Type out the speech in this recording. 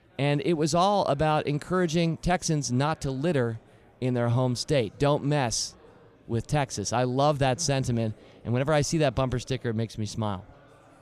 And it was all about encouraging Texans not to litter in their home state. Don't mess. With Texas. I love that sentiment. And whenever I see that bumper sticker, it makes me smile.